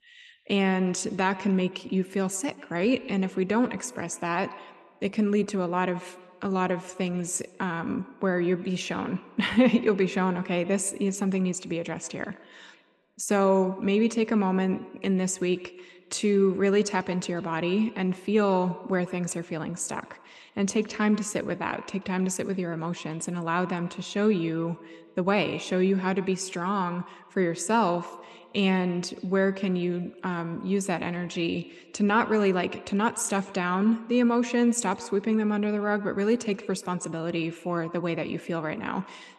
and that can make you feel sick right and if we don't express that it can lead to a lot of a lot of things um, where you'll be shown you'll be shown okay this is something needs to be addressed here so, maybe take a moment in this week to really tap into your body and feel where things are feeling stuck and take time to sit with that. Take time to sit with your emotions and allow them to show you. The way show you how to be strong for yourself, and where can you um, use that energy to not really like to not stuff down the emotions, stop sweeping them under the rug, but really take responsibility for the way that you feel right now.